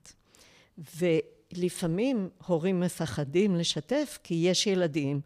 ו... לפעמים הורים מפחדים לשתף, כי יש ילדים,